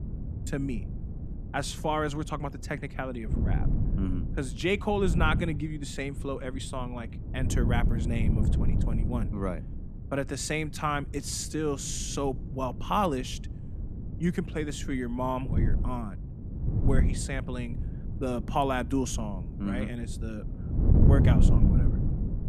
To me, as far as we're talking about the technicality of rap because mm-hmm. j cole is not going to give you the same flow every song like enter rapper's name of 2021 right but at the same time it's still so well polished you can play this for your mom or your aunt where he's sampling the paul abdul song mm-hmm. right and it's the workout song or whatever